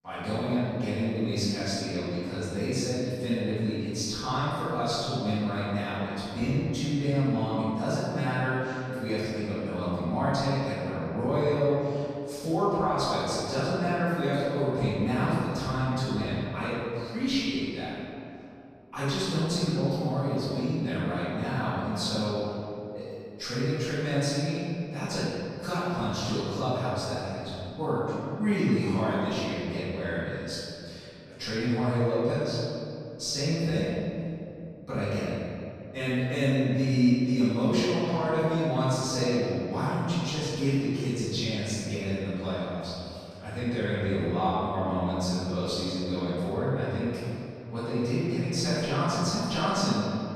by going out and getting Luis Castillo because they said definitively, it's time for us to win right now. It's been too damn long. It doesn't matter if we have to give up Noel Marte, Edwin Arroyo, four prospects. It doesn't matter if we have to overpay. Now's the time to win. I appreciate that. I just don't see the Baltimore Orioles being there right now. And so, uh, trading Trey Mancini, that's a Gut punch to a clubhouse that has worked really hard this year to get where it is. Trading Jorge Lopez, same thing, but I get it. And and the the emotional part of me wants to say, well, why don't you just give the kids a chance to get in the playoffs? I think there are going to be a lot more moments in the postseason going forward. And I think what they did getting Seth Johnson, Seth Johnson